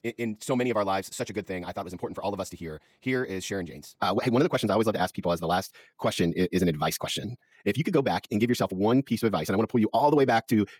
in, in so many of our lives such a good thing I thought it was important for all of us to hear here is Sharon Janes uh, wh- hey one of the questions I always love to ask people as the last question is, is an advice question if you could go back and give yourself one piece of advice and i want to pull you all the way back to